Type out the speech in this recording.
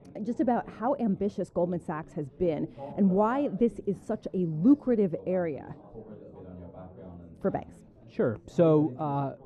just about how ambitious Goldman Sachs has been and why this is such a lucrative area for banks? Sure. So uh,